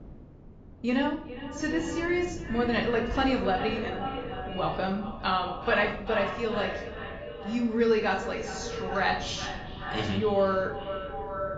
you know, to this series more than I, like plenty of levity and welcome. Um, but I but I feel like you really got to like stretch mm-hmm. your